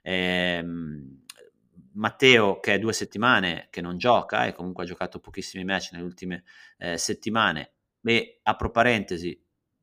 Eh, Matteo che è due settimane che non gioca e comunque ha giocato pochissimi match nelle ultime eh, settimane. Beh, apro parentesi,